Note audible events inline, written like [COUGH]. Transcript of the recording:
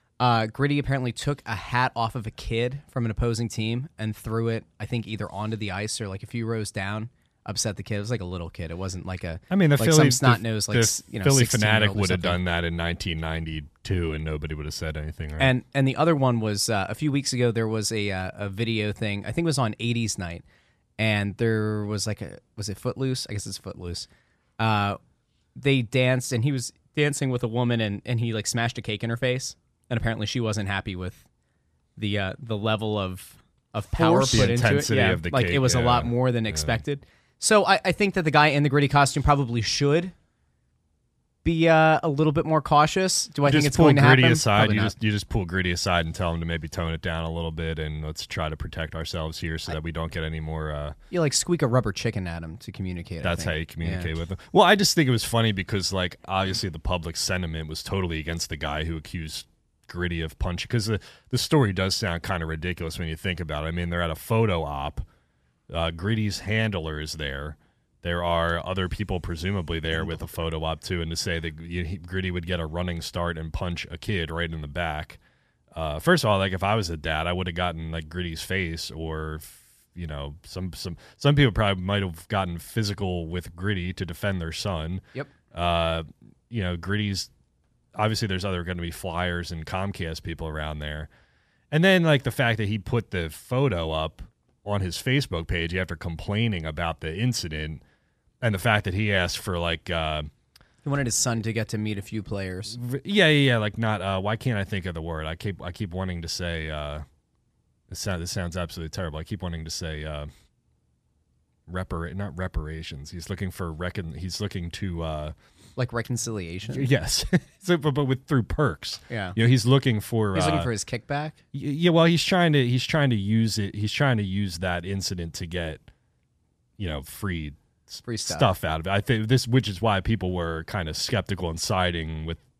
Uh, Gritty apparently took a hat off of a kid from an opposing team and threw it. I think either onto the ice or like a few rows down, upset the kid. It was like a little kid. It wasn't like a. I mean, a like, Philly, some the like, the you know, Philly fanatic would have done that in 1992, and nobody would have said anything. Right. And and the other one was uh, a few weeks ago. There was a uh, a video thing. I think it was on 80s night, and there was like a was it Footloose? I guess it's Footloose. Uh, they danced, and he was. Dancing with a woman, and, and he like smashed a cake in her face, and apparently she wasn't happy with the uh, the level of of power Force put the intensity into it. Yeah. Of the like cake. it was yeah. a lot more than expected. Yeah. So I, I think that the guy in the gritty costume probably should be uh, a little bit more cautious do you i think it's going to happen aside. You, just, you just pull gritty aside and tell him to maybe tone it down a little bit and let's try to protect ourselves here so that I, we don't get any more uh, you like squeak a rubber chicken at him to communicate that's I think. how you communicate yeah. with him well i just think it was funny because like obviously the public sentiment was totally against the guy who accused gritty of punching because the, the story does sound kind of ridiculous when you think about it i mean they're at a photo op uh gritty's handler is there there are other people presumably there with a photo up too, and to say that Gritty would get a running start and punch a kid right in the back. Uh, first of all, like if I was a dad, I would have gotten like Gritty's face, or f- you know, some some some people probably might have gotten physical with Gritty to defend their son. Yep. Uh, you know, Gritty's obviously there's other going to be flyers and Comcast people around there, and then like the fact that he put the photo up on his Facebook page after complaining about the incident. And the fact that he asked for like, uh, he wanted his son to get to meet a few players. Yeah, yeah, yeah. Like, not uh, why can't I think of the word? I keep, I keep wanting to say, uh, this sounds absolutely terrible. I keep wanting to say, uh, repara- not reparations. He's looking for reckon. He's looking to, uh, like, reconciliation. Yes, [LAUGHS] so, but with through perks. Yeah, you know, he's looking for. He's uh, looking for his kickback. Yeah, well, he's trying to. He's trying to use it. He's trying to use that incident to get, you know, freed. Stuff. stuff out of it. I think this, which is why people were kind of skeptical and siding with